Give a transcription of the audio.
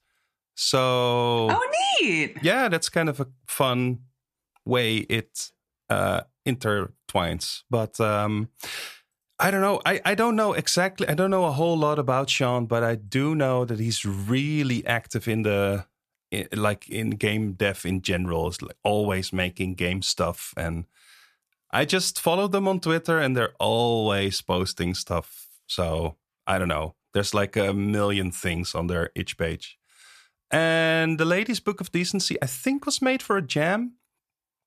so oh, neat. yeah that's kind of a fun way it uh intertwines but um i don't know i i don't know exactly i don't know a whole lot about sean but i do know that he's really active in the in, like in game dev in general is like always making game stuff and i just follow them on twitter and they're always posting stuff so i don't know there's like a million things on their each page and the lady's book of decency i think was made for a jam